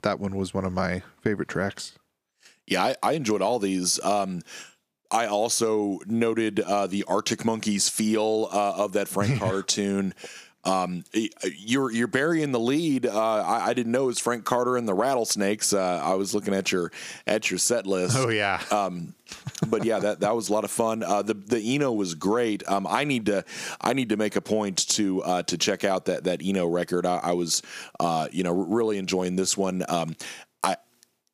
that one was one of my favorite tracks. Yeah, I, I enjoyed all these. Um, I also noted uh, the Arctic Monkeys feel uh, of that Frank Carter tune. Um, you're you're burying the lead. Uh, I, I didn't know it was Frank Carter and the Rattlesnakes. Uh, I was looking at your at your set list. Oh yeah. Um but yeah, that, that was a lot of fun. Uh, the, the Eno was great. Um, I need to, I need to make a point to, uh, to check out that, that Eno record. I, I was, uh, you know, really enjoying this one. Um, I,